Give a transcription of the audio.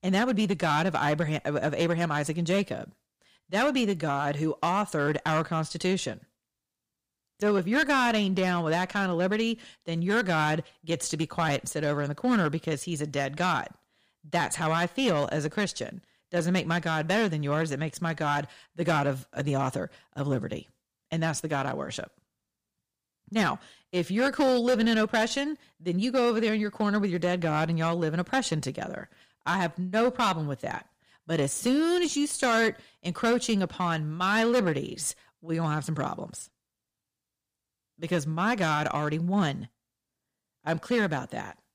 and that would be the God of Abraham, of Abraham, Isaac, and Jacob. that would be the God who authored our Constitution. So if your God ain't down with that kind of liberty, then your God gets to be quiet and sit over in the corner because he's a dead God. That's how I feel as a Christian. doesn't make my God better than yours, it makes my God the God of uh, the author of liberty and that's the God I worship. Now, if you're cool living in oppression, then you go over there in your corner with your dead God and y'all live in oppression together. I have no problem with that. But as soon as you start encroaching upon my liberties, we're going to have some problems. Because my God already won. I'm clear about that.